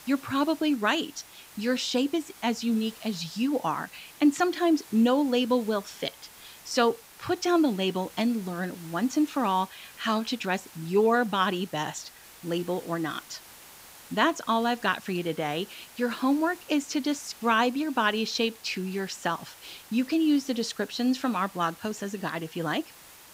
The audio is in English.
you're probably right. Your shape is as unique as you are, and sometimes no label will fit. So put down the label and learn once and for all how to dress your body best, label or not. That's all I've got for you today. Your homework is to describe your body shape to yourself. You can use the descriptions from our blog posts as a guide if you like.